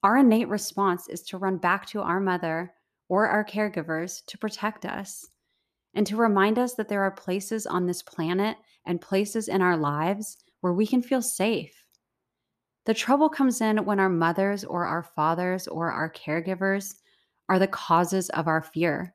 our innate response is to run back to our mother or our caregivers to protect us and to remind us that there are places on this planet and places in our lives where we can feel safe. The trouble comes in when our mothers or our fathers or our caregivers are the causes of our fear